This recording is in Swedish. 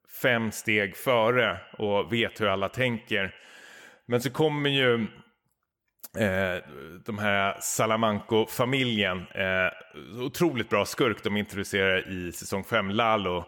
fem steg före och vet hur alla tänker. Men så kommer ju eh, de här Salamanco-familjen. Eh, otroligt bra skurk de introducerar i säsong 5, Lalo.